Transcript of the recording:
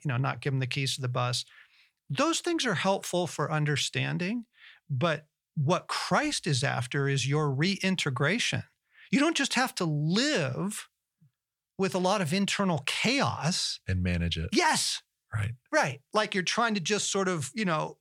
you know not give him the keys to the bus. Those things are helpful for understanding, but what Christ is after is your reintegration. You don't just have to live with a lot of internal chaos and manage it. Yes. Right. Right. Like you're trying to just sort of, you know,